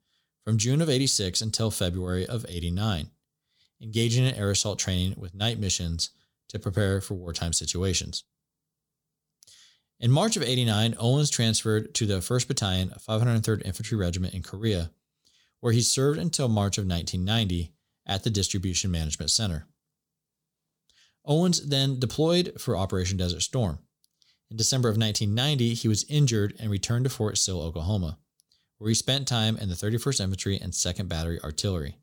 from June of 86 until February of 89, engaging in air assault training with night missions to prepare for wartime situations. In March of 89, Owens transferred to the 1st Battalion, 503rd Infantry Regiment in Korea, where he served until March of 1990 at the Distribution Management Center. Owens then deployed for Operation Desert Storm. In December of 1990, he was injured and returned to Fort Sill, Oklahoma, where he spent time in the 31st Infantry and 2nd Battery Artillery.